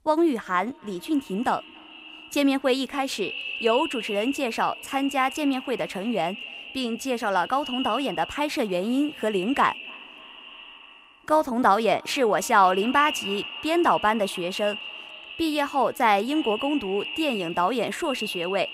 汪玉涵、李俊廷等。见面会一开始由主持人介绍参加见面会的成员，并介绍了高彤导演的拍摄原因和灵感。高彤导演是我校零八级编导班的学生，毕业后在英国攻读电影导演硕士学位